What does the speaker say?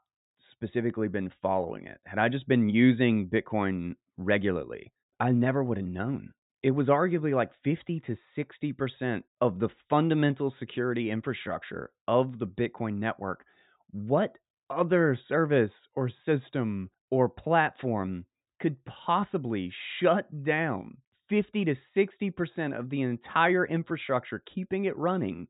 specifically been following it had i just been using bitcoin regularly i never would have known it was arguably like 50 to 60% of the fundamental security infrastructure of the Bitcoin network. What other service or system or platform could possibly shut down 50 to 60% of the entire infrastructure, keeping it running